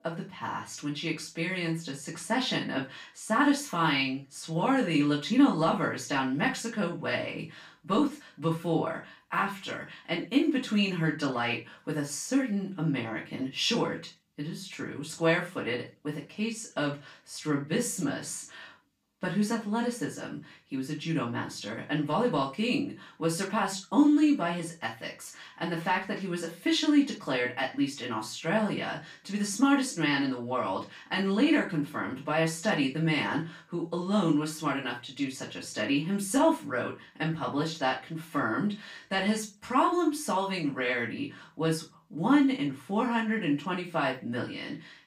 of the past, when she experienced a succession of satisfying, swarthy Latino lovers down Mexico Way, both before, after, and in between her delight with a certain American, short, it is true, square footed, with a case of strabismus. But whose athleticism, he was a judo master and volleyball king, was surpassed only by his ethics and the fact that he was officially declared, at least in Australia, to be the smartest man in the world, and later confirmed by a study the man, who alone was smart enough to do such a study, himself wrote and published that confirmed that his problem solving rarity was one in 425 million